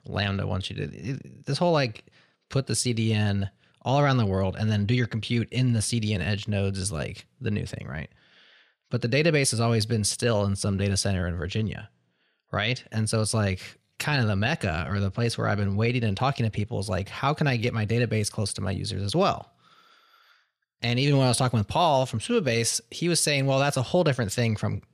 lambda wants you to do this whole like put the cdn all around the world and then do your compute in the cdn edge nodes is like the new thing right but the database has always been still in some data center in virginia right and so it's like kind of the mecca or the place where i've been waiting and talking to people is like how can i get my database close to my users as well and even when I was talking with Paul from Superbase, he was saying, "Well, that's a whole different thing from